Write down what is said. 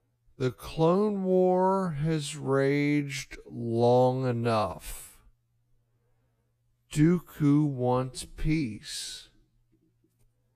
The Clone War has raged long enough. Dooku wants peace.